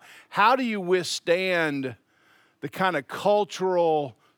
how do you withstand the kind of cultural.